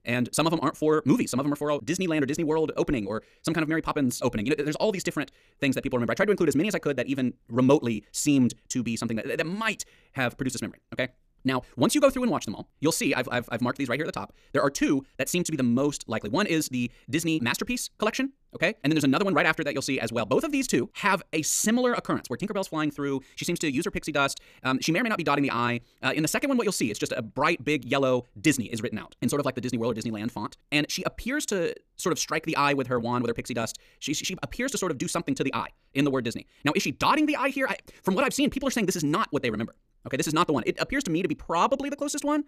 and some of them aren't for movies. Some of them are for a Disneyland or Disney World opening or some kind of Mary Poppins opening. You know there's all these different things that people remember. I tried to include as many as I could that even remotely seemed to be something that that might have produced this memory. okay? Now once you go through and watch them all, you'll see I've, I've, I've marked these right here at the top there are two that seem to be the most likely one is the disney masterpiece collection okay and then there's another one right after that you'll see as well both of these two have a similar occurrence where tinkerbell's flying through she seems to use her pixie dust um, she may or may not be dotting the i uh, in the second one what you'll see it's just a bright big yellow disney is written out in sort of like the disney world or disneyland font and she appears to sort of strike the eye with her wand, with her pixie dust. She, she, she appears to sort of do something to the eye in the word Disney. Now, is she dotting the eye here? I, from what I've seen, people are saying this is not what they remember. Okay, this is not the one. It appears to me to be probably the closest one.